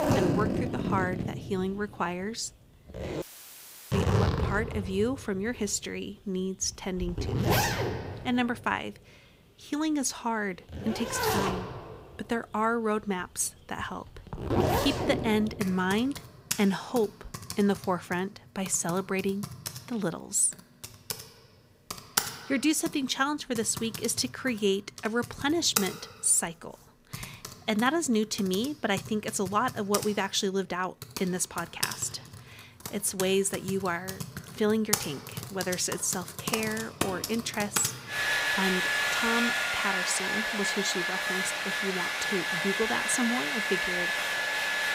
and work through the hard that healing requires clarity on what part of you from your history needs tending to. And number five, healing is hard and takes time, but there are roadmaps that help. Keep the end in mind and hope in the forefront by celebrating the littles. Your Do Something Challenge for this week is to create a replenishment cycle. And that is new to me, but I think it's a lot of what we've actually lived out in this podcast. It's ways that you are filling your tank, whether it's self-care or interests and Tom Patterson was who she referenced. If you want to Google that somewhere and figure it out,